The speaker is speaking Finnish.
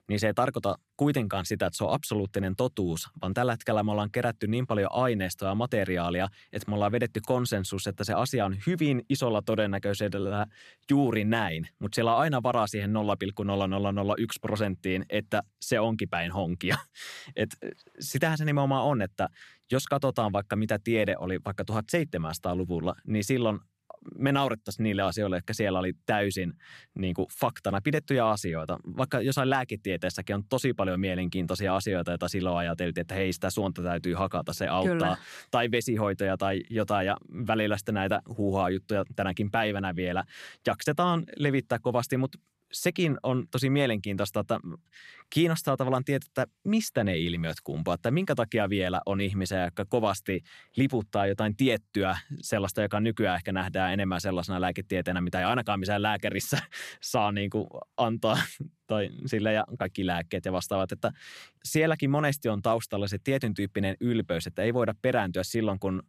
niin se ei tarkoita kuitenkaan sitä, että se on absoluuttinen totuus, vaan tällä hetkellä me ollaan kerätty niin paljon aineistoa ja materiaalia, että me ollaan vedetty konsensus, että se asia on hyvin isolla todennäköisyydellä juuri näin. Mutta siellä on aina varaa siihen 0,0001 prosenttiin, että se onkin päin honkia. Et sitähän se nimenomaan on, että... Jos katsotaan vaikka mitä tiede oli vaikka 1700-luvulla, niin silloin me naurettaisiin niille asioille, jotka siellä oli täysin niin kuin faktana pidettyjä asioita. Vaikka jossain lääketieteessäkin on tosi paljon mielenkiintoisia asioita, joita silloin ajateltiin, että hei sitä suonta täytyy hakata, se auttaa. Kyllä. Tai vesihoitoja tai jotain ja välillä sitten näitä huuhaa juttuja tänäkin päivänä vielä jaksetaan levittää kovasti, mutta Sekin on tosi mielenkiintoista, että kiinnostaa tavallaan tietää, että mistä ne ilmiöt kumpaa, että minkä takia vielä on ihmisiä, jotka kovasti liputtaa jotain tiettyä sellaista, joka nykyään ehkä nähdään enemmän sellaisena lääketieteenä, mitä ei ainakaan missään lääkärissä saa niin kuin antaa, tai sillä ja kaikki lääkkeet ja vastaavat. Että sielläkin monesti on taustalla se tietyn tyyppinen ylpeys, että ei voida perääntyä silloin, kun